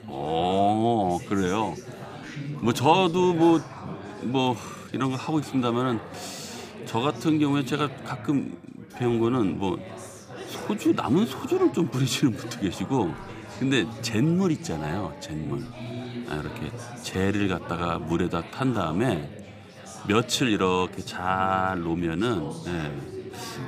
오 그래요. 뭐 저도 뭐뭐 뭐 이런 거 하고 있습니다만은 저 같은 경우에 제가 가끔 배운 거는 뭐 소주, 남은 소주를 좀 뿌리시는 분도 계시고. 근데 잿물 있잖아요. 잿물. 이렇게 젤을 갖다가 물에다 탄 다음에 며칠 이렇게 잘 놓으면은, 예.